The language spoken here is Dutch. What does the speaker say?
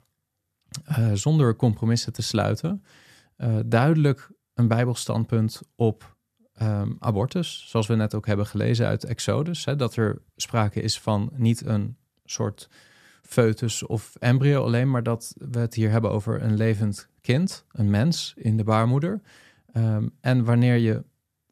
Uh, zonder compromissen te sluiten, uh, duidelijk een bijbelstandpunt op um, abortus, zoals we net ook hebben gelezen uit Exodus. He, dat er sprake is van niet een soort feutus of embryo alleen, maar dat we het hier hebben over een levend kind, een mens in de baarmoeder. Um, en wanneer je